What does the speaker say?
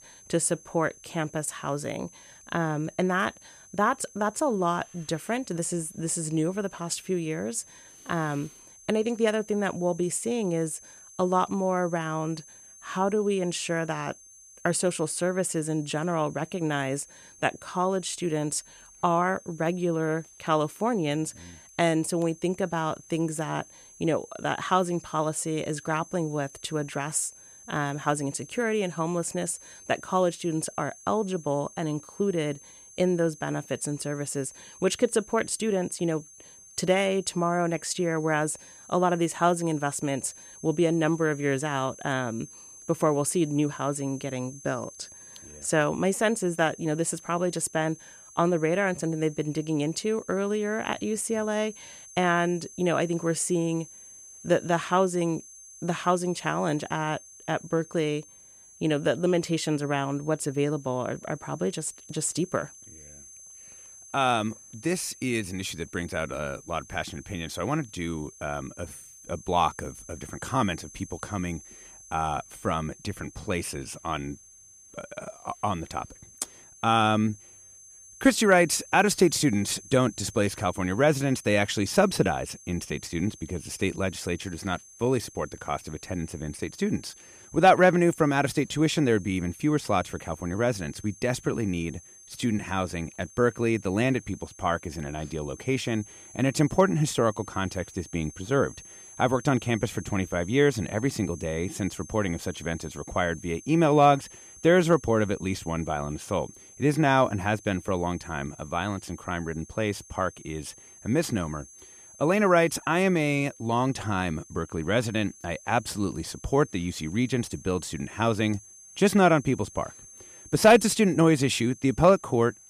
to support campus housing, um, and that that's that's a lot different. This is this is new over the past few years, um, and I think the other thing that we'll be seeing is a lot more around how do we ensure that our social services in general recognize that college students. Are regular Californians. Mm. And so when we think about things that, you know, that housing policy is grappling with to address um, housing insecurity and homelessness, that college students are eligible and included in those benefits and services, which could support students, you know, today, tomorrow, next year, whereas a lot of these housing investments will be a number of years out um, before we'll see new housing getting built. Yeah. So my sense is that, you know, this has probably just been. On the radar and something they've been digging into earlier at UCLA, and you know I think we're seeing the the housing the housing challenge at at Berkeley, you know the limitations around what's available are, are probably just just steeper. Yeah, um, this is an issue that brings out a lot of passionate opinion. So I want to do um, a, a block of, of different comments of people coming uh, from different places on uh, on the topic. Um, Christy writes, out of state students don't displace California residents. They actually subsidize in state students because the state legislature does not fully support the cost of attendance of in state students. Without revenue from out of state tuition, there would be even fewer slots for California residents. We desperately need student housing at Berkeley. The land at People's Park is in an ideal location, and its important historical context is being preserved. I've worked on campus for 25 years, and every single day since reporting of such events is required via email logs, there is a report of at least one violent assault. It is now and has been for a long time a violence and crime-ridden place. Park is a misnomer. Elena writes, "I am a longtime Berkeley resident. I absolutely support the UC Regents to build student housing, just not on People's Park." Besides the student noise issue, the appellate court